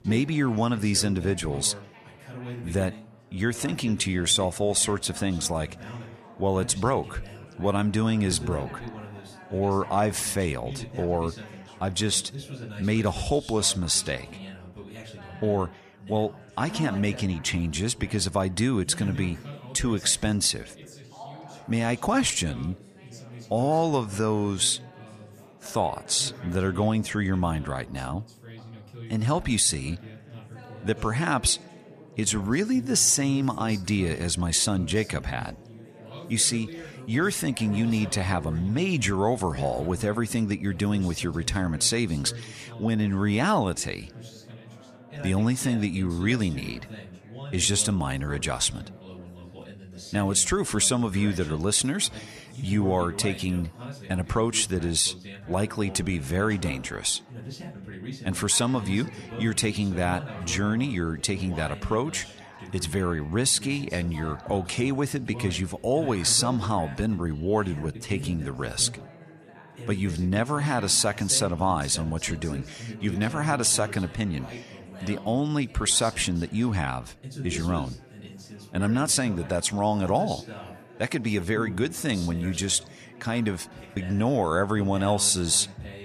maybe you're one of these individuals that. You're thinking to yourself all sorts of things like, well, it's broke. What I'm doing is broke. Or I've failed. Or I've just made a hopeless mistake. Or, well, I can't make any changes because if I do, it's going to be too expensive. May I question all of those thoughts that are going through your mind right now and help you see that perhaps. It's really the same idea as my son Jacob had. You see, you're thinking you need to have a major overhaul with everything that you're doing with your retirement savings, when in reality, the only thing that you really need is just a minor adjustment. Now, it's true for some of you that are listeners, you are taking an approach that is likely to be very dangerous. And for some of you, you're taking that journey, you're taking that approach. It's very risky and you're okay with it because you've always somehow been rewarded with taking the risk. But you've never had a second set of eyes on what you're doing. You've never had a second opinion. The only perception that you have is your own. And I'm not saying that that's wrong at all. That could be a very good thing when you just kind of ignore everyone else's